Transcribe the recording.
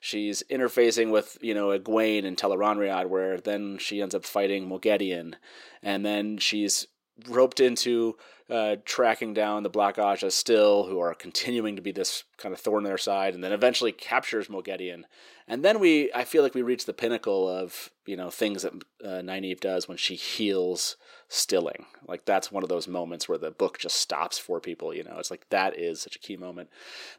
she's interfacing with, you know, Egwene and Teleronriad, where then she ends up fighting Mogedion. And then she's roped into uh, tracking down the Black Aja still, who are continuing to be this kind of thorn in their side, and then eventually captures Mogedion. And then we, I feel like we reach the pinnacle of, you know, things that uh, Nynaeve does when she heals Stilling, like that's one of those moments where the book just stops for people. You know, it's like that is such a key moment.